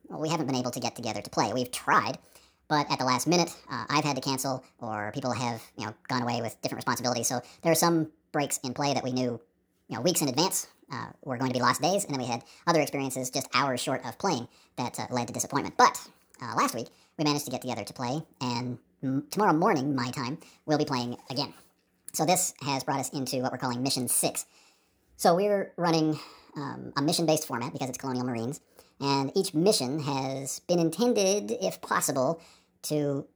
well, we haven't been able to get together to play. We've tried. But at the last minute, uh, I've had to cancel, or people have, you know, gone away with different responsibilities. So there are some breaks in play that we knew, you know, weeks in advance uh, were going to be lost days. And then we had other experiences, just hours short of playing, that uh, led to disappointment. But uh, last week we managed to get together to play, and m- tomorrow morning, my time, we'll be playing again. So, this has brought us into what we're calling Mission Six. So, we're running um, a mission based format because it's Colonial Marines. And each mission has been intended, if possible, to,